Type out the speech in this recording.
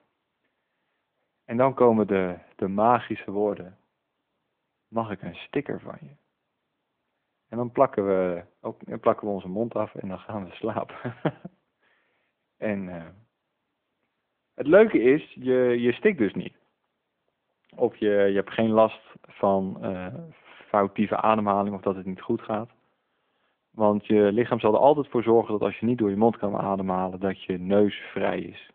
En dan komen de, de magische woorden. Mag ik een sticker van je? En dan plakken we, ook, dan plakken we onze mond af en dan gaan we slapen. en... Uh, het leuke is, je, je stikt dus niet. Of je, je hebt geen last van uh, foutieve ademhaling of dat het niet goed gaat. Want je lichaam zal er altijd voor zorgen dat als je niet door je mond kan ademhalen, dat je neus vrij is.